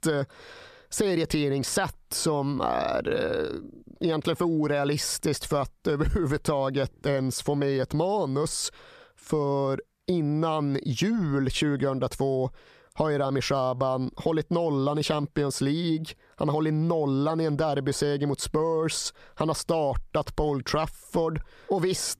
serietidningssätt som är egentligen för orealistiskt för att överhuvudtaget ens få med ett manus. För innan jul 2002 har ju Rami Shaban hållit nollan i Champions League. Han har hållit nollan i en derbyseger mot Spurs. Han har startat på Old Trafford. Och